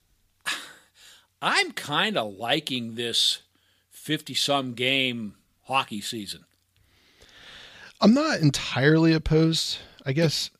I'm kind of liking this 50 some game hockey season. I'm not entirely opposed. I guess.